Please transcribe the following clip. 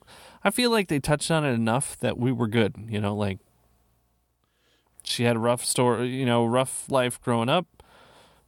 i feel like they touched on it enough that we were good you know like she had a rough story you know rough life growing up